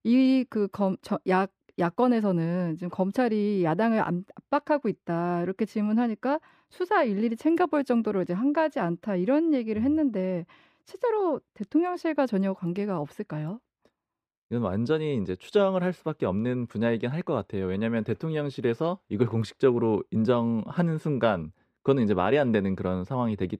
이그검약 야권에서는 지금 검찰이 야당을 압박하고 있다 이렇게 질문하니까 수사 일일이 챙겨볼 정도로 이제 한가지 않다 이런 얘기를 했는데 실제로 대통령실과 전혀 관계가 없을까요? 이건 완전히 이제 추정을 할 수밖에 없는 분야이긴 할것 같아요. 왜냐하면 대통령실에서 이걸 공식적으로 인정하는 순간. 그건 이제 말이 안 되는 그런 상황이 되기